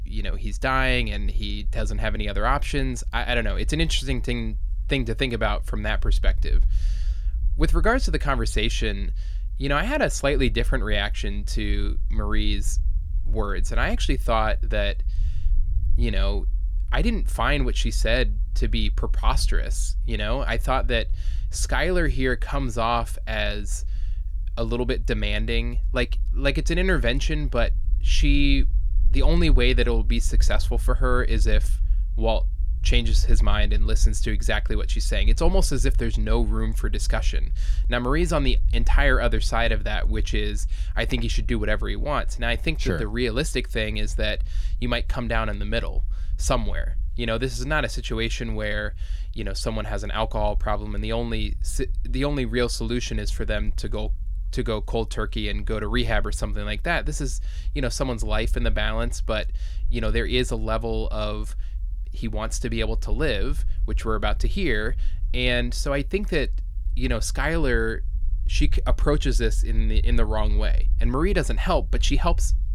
you know he's dying and he doesn't have any other options I, I don't know it's an interesting thing thing to think about from that perspective with regards to the conversation you know i had a slightly different reaction to marie's words and i actually thought that you know i didn't find what she said to be preposterous you know i thought that skylar here comes off as a little bit demanding like like it's an intervention but she the only way that it will be successful for her is if Walt changes his mind and listens to exactly what she's saying it's almost as if there's no room for discussion now Marie's on the entire other side of that which is I think he should do whatever he wants And I think sure. that the realistic thing is that you might come down in the middle somewhere you know this is not a situation where you know someone has an alcohol problem and the only the only real solution is for them to go to go cold turkey and go to rehab or something like that. This is, you know, someone's life in the balance, but you know, there is a level of he wants to be able to live, which we're about to hear. And so I think that, you know, Skyler she approaches this in the in the wrong way. And Marie doesn't help, but she helps